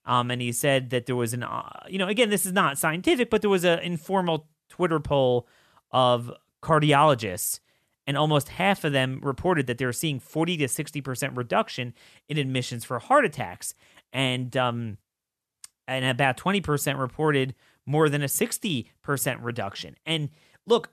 Um, and he said that there was an, uh, you know, again, this is not scientific, but there was an informal Twitter poll of cardiologists, and almost half of them reported that they were seeing forty to sixty percent reduction in admissions for heart attacks, and um, and about twenty percent reported. More than a 60% reduction. And look,